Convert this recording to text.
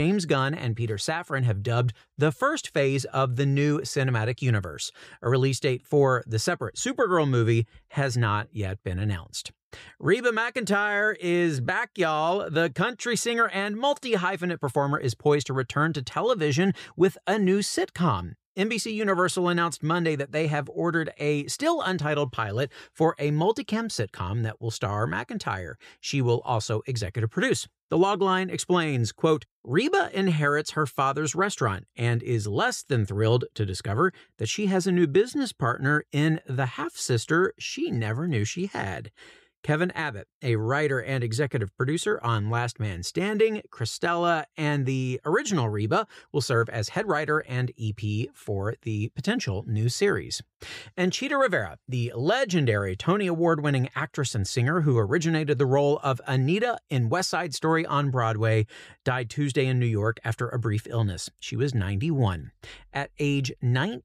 Gunn and Peter Safran have dubbed the first phase of the new cinematic universe. A release date for the separate Supergirl movie has not yet been announced. Reba McIntyre is back, y'all. The country singer and multi-hyphenate performer is poised to return to television with a new sitcom. NBC Universal announced Monday that they have ordered a still-untitled pilot for a multi cam sitcom that will star McIntyre. She will also executive produce. The logline explains quote, Reba inherits her father's restaurant and is less than thrilled to discover that she has a new business partner in the half sister she never knew she had. Kevin Abbott, a writer and executive producer on Last Man Standing, Christella, and the original Reba, will serve as head writer and EP for the potential new series. And Cheetah Rivera, the legendary Tony Award winning actress and singer who originated the role of Anita in West Side Story on Broadway, died Tuesday in New York after a brief illness. She was 91. At age